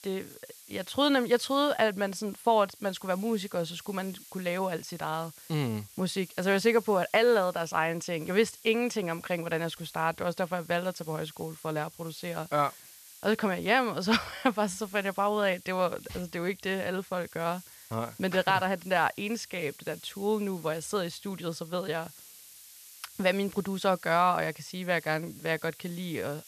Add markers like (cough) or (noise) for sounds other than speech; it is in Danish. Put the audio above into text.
Det, jeg, troede nemlig, jeg troede, at man sådan, for at man skulle være musiker, så skulle man kunne lave alt sit eget mm. musik. Altså, jeg var sikker på, at alle lavede deres egen ting. Jeg vidste ingenting omkring, hvordan jeg skulle starte. Det var også derfor, jeg valgte at tage på højskole for at lære at producere. Ja. Og så kom jeg hjem, og så, bare, (laughs) så fandt jeg bare ud af, at det var, altså, det var ikke det, alle folk gør. Nej. Men det er rart at have den der egenskab, det der tool nu, hvor jeg sidder i studiet, så ved jeg, hvad mine producerer gør, og jeg kan sige, hvad jeg, gerne, hvad jeg godt kan lide, og,